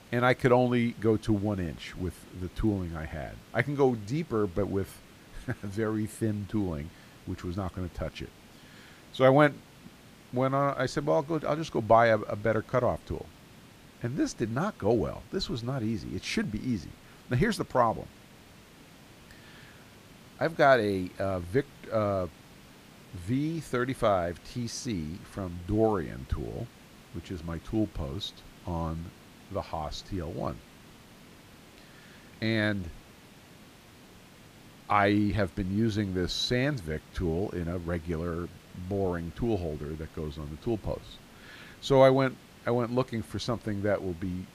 And I could only go to one inch with the tooling I had. I can go deeper, but with very thin tooling, which was not going to touch it. So I went. When I, I said, well, I'll, go, I'll just go buy a, a better cutoff tool. And this did not go well. This was not easy. It should be easy. Now, here's the problem. I've got a, a VIC-V35TC uh, from Dorian Tool, which is my tool post on the Haas TL1. And I have been using this Sandvik tool in a regular boring tool holder that goes on the tool post so I went I went looking for something that will be